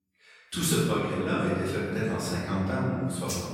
tout ce progrès-là a été fait peut-être en 50 ans ou